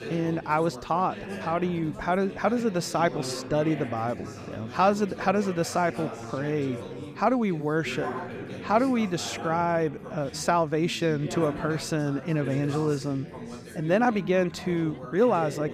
and i was taught how do you how, do, how does a disciple study the bible yeah. how, does a, how does a disciple pray how do we worship how do we describe uh, salvation to a person in evangelism and then i began to realize